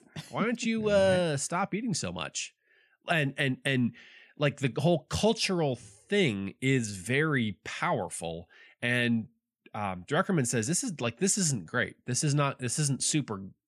Why don't you uh stop eating so much? And and and like the whole cultural thing is very powerful. And um, Dreckerman says this is like this isn't great. This is not. This isn't super